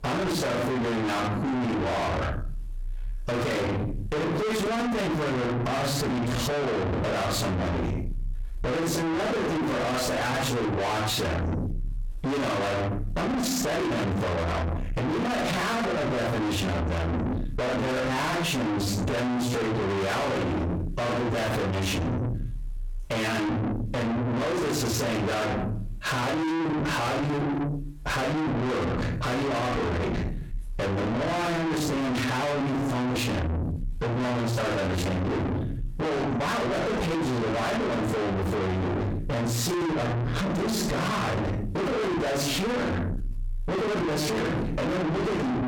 i'm going to start figuring out who you are okay it's one thing for us to be told about somebody but it's another thing for us to actually watch them you know like i'm going to study them for a while and we might have a definition of them but their actions demonstrate the reality of the definition and and moses is saying god how do you how do you how do you work how do you operate and the more i understand how you function the more I'm going to start to understand you. Well, wow! Let the pages of the Bible unfold before you and see, like, wow! This God. Look at what He does here. Look at what He does here, and then look at the